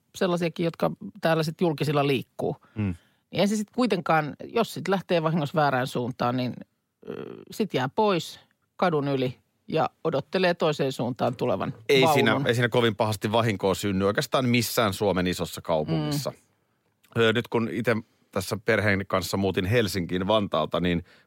sellaisiakin, jotka täällä sitten julkisilla liikkuu. Niin hmm. ei se sitten kuitenkaan, jos sitten lähtee vahingossa väärään suuntaan, niin sitten jää pois kadun yli ja odottelee toiseen suuntaan tulevan ei siinä, Ei siinä kovin pahasti vahinkoa synny oikeastaan missään Suomen isossa kaupungissa. Mm. Nyt kun itse tässä perheen kanssa muutin Helsinkiin Vantaalta, niin